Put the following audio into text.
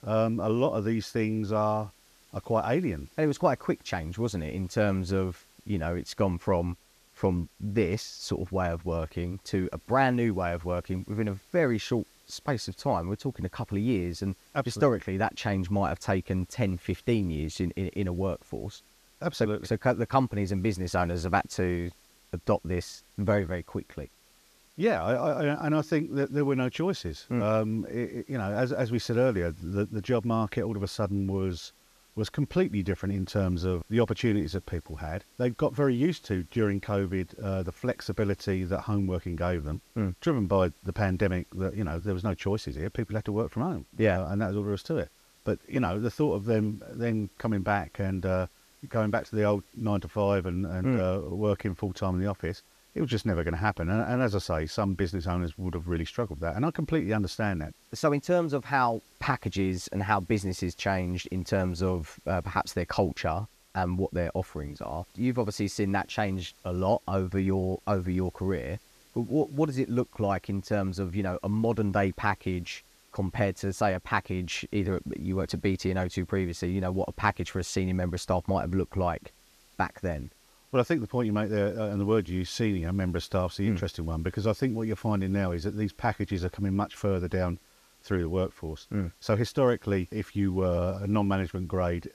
um, a lot of these things are are quite alien. And it was quite a quick change, wasn't it? In terms of, you know, it's gone from, from this sort of way of working to a brand new way of working within a very short space of time. We're talking a couple of years. And Absolutely. historically, that change might have taken 10, 15 years in, in, in a workforce absolutely so the companies and business owners are about to adopt this very very quickly yeah I, I, and i think that there were no choices mm. um, it, you know as as we said earlier the the job market all of a sudden was was completely different in terms of the opportunities that people had they got very used to during covid uh, the flexibility that home working gave them mm. driven by the pandemic that you know there was no choices here people had to work from home yeah uh, and that was all there was to it but you know the thought of them then coming back and uh, Going back to the old nine to five and and mm. uh, working full time in the office, it was just never going to happen. And, and as I say, some business owners would have really struggled with that, and I completely understand that. So, in terms of how packages and how businesses changed in terms of uh, perhaps their culture and what their offerings are, you've obviously seen that change a lot over your over your career. But what, what does it look like in terms of you know a modern day package? Compared to say a package, either you worked at BT and O2 previously, you know what a package for a senior member of staff might have looked like back then. Well, I think the point you make there uh, and the word you use, senior member of staff, is an mm. interesting one because I think what you're finding now is that these packages are coming much further down through the workforce. Mm. So historically, if you were a non-management grade